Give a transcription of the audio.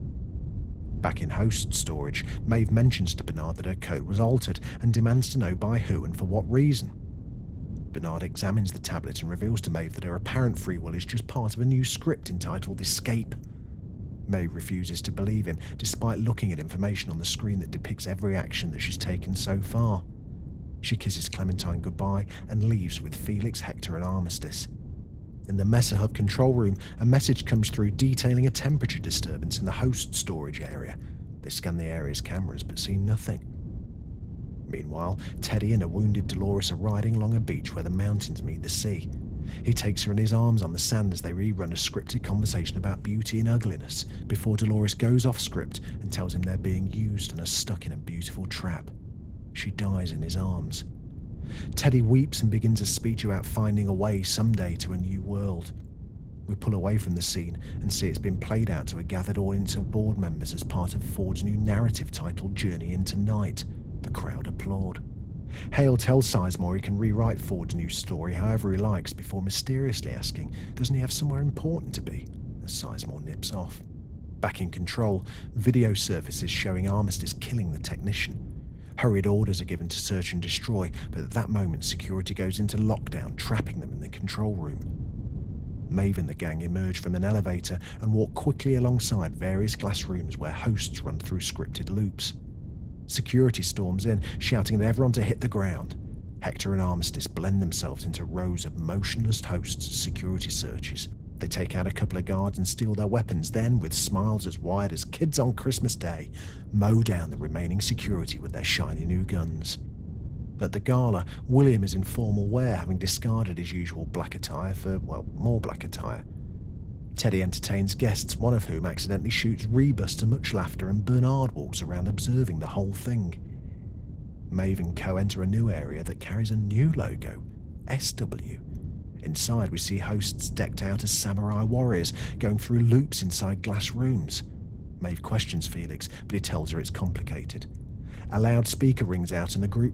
Back in host storage, Maeve mentions to Bernard that her code was altered and demands to know by who and for what reason. Bernard examines the tablet and reveals to Maeve that her apparent free will is just part of a new script entitled Escape. Maeve refuses to believe him, despite looking at information on the screen that depicts every action that she's taken so far. She kisses Clementine goodbye and leaves with Felix, Hector, and Armistice. In the Mesa Hub control room, a message comes through detailing a temperature disturbance in the host storage area. They scan the area's cameras but see nothing. Meanwhile, Teddy and a wounded Dolores are riding along a beach where the mountains meet the sea. He takes her in his arms on the sand as they rerun a scripted conversation about beauty and ugliness before Dolores goes off script and tells him they're being used and are stuck in a beautiful trap. She dies in his arms. Teddy weeps and begins a speech about finding a way someday to a new world. We pull away from the scene and see it's been played out to a gathered audience of board members as part of Ford's new narrative titled Journey into Night. The crowd applaud. Hale tells Sizemore he can rewrite Ford's new story however he likes before mysteriously asking, Doesn't he have somewhere important to be? as Sizemore nips off. Back in control, video surfaces showing Armistice killing the technician. Hurried orders are given to search and destroy, but at that moment security goes into lockdown, trapping them in the control room. Maven, the gang, emerge from an elevator and walk quickly alongside various glass rooms where hosts run through scripted loops. Security storms in, shouting at everyone to hit the ground. Hector and Armistice blend themselves into rows of motionless hosts as security searches. They take out a couple of guards and steal their weapons, then, with smiles as wide as kids on Christmas Day, mow down the remaining security with their shiny new guns. At the gala, William is in formal wear, having discarded his usual black attire for, well, more black attire. Teddy entertains guests, one of whom accidentally shoots Rebus to much laughter, and Bernard walks around observing the whole thing. Maeve and co enter a new area that carries a new logo, SW. Inside, we see hosts decked out as samurai warriors going through loops inside glass rooms. Maeve questions Felix, but he tells her it's complicated. A loud speaker rings out, and the group